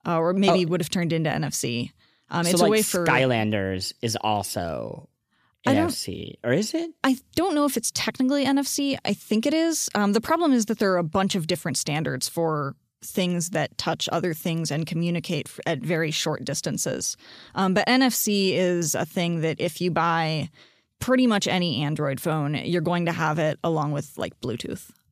or maybe oh. would have turned into nfc um, so it's like a way skylanders for skylanders is also I NFC, or is it? I don't know if it's technically NFC. I think it is. Um, the problem is that there are a bunch of different standards for things that touch other things and communicate f- at very short distances. Um, but NFC is a thing that if you buy pretty much any Android phone, you're going to have it along with like Bluetooth.